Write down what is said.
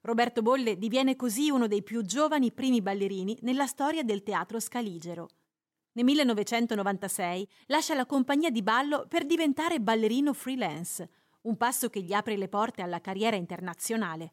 Roberto Bolle diviene così uno dei più giovani primi ballerini nella storia del teatro scaligero. Nel 1996 lascia la compagnia di ballo per diventare ballerino freelance, un passo che gli apre le porte alla carriera internazionale.